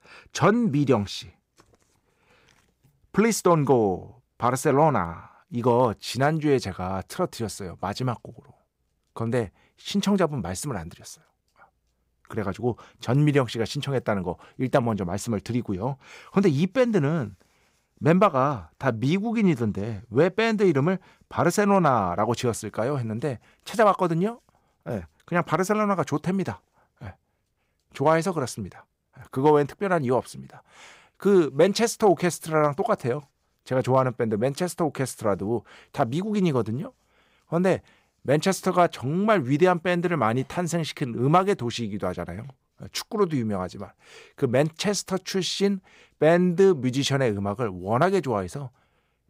전미령씨 플리스 돈고 바르셀로나 이거 지난주에 제가 틀어드렸어요 마지막 곡으로 그런데 신청자분 말씀을 안 드렸어요 그래가지고 전미령 씨가 신청했다는 거 일단 먼저 말씀을 드리고요 그런데 이 밴드는 멤버가 다 미국인이던데 왜 밴드 이름을 바르셀로나라고 지었을까요 했는데 찾아봤거든요 네, 그냥 바르셀로나가 좋답니다 네, 좋아해서 그렇습니다 그거 외엔 특별한 이유 없습니다 그 맨체스터 오케스트라랑 똑같아요 제가 좋아하는 밴드 맨체스터 오케스트라도 다 미국인이거든요. 그런데 맨체스터가 정말 위대한 밴드를 많이 탄생시킨 음악의 도시이기도 하잖아요. 축구로도 유명하지만 그 맨체스터 출신 밴드 뮤지션의 음악을 워낙에 좋아해서